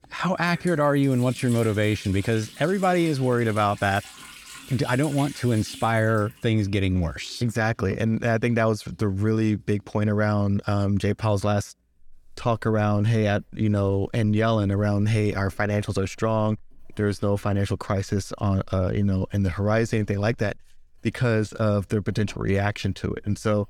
how accurate are you and what's your motivation? Because everybody is worried about that. I don't want to inspire things getting worse. Exactly. And I think that was the really big point around, um, Jay Powell's last talk around, Hey, at, you know, and yelling around, Hey, our financials are strong. There's no financial crisis on, uh, you know, in the horizon, anything like that because of their potential reaction to it. And so